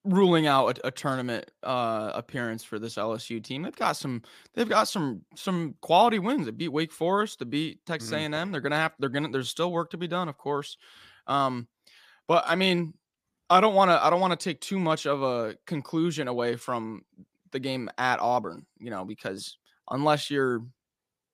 ruling out a, a tournament uh appearance for this LSU team. They've got some they've got some some quality wins. They beat Wake Forest, they beat Texas mm-hmm. A&M. They're going to have they're going to there's still work to be done, of course. Um but I mean, I don't want to I don't want to take too much of a conclusion away from the game at Auburn, you know, because unless you're